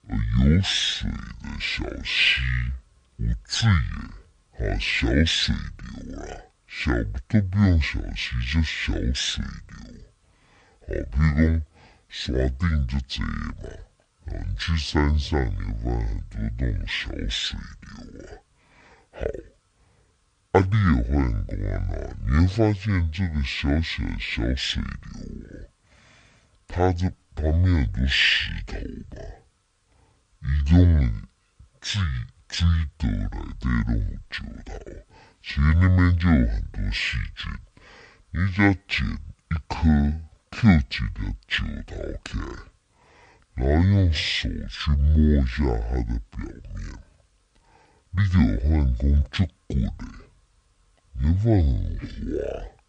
呃有水的小溪，无罪耶。好，小水流啦，小都不用小溪，就小水流。好，譬如讲刷定就这嘛。哦，你去山上，你会发现很多那种小水流啊。阿里也发现光你会发现这个小小小水流哦、喔，它这旁边很多石头嘛，一种最最来的那种九桃，其实那边就有很多细菌。你只要捡一颗 Q 级的九桃 K，然后用手去摸一下它的表面，你弟有发现光就 good 你会发现很滑